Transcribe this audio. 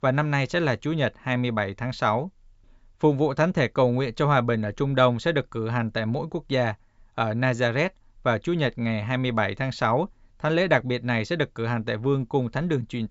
và năm nay sẽ là Chủ nhật 27 tháng 6. Phục vụ thánh thể cầu nguyện cho hòa bình ở Trung Đông sẽ được cử hành tại mỗi quốc gia ở Nazareth và Chủ nhật ngày 27 tháng 6. Thánh lễ đặc biệt này sẽ được cử hành tại Vương cung Thánh đường truyền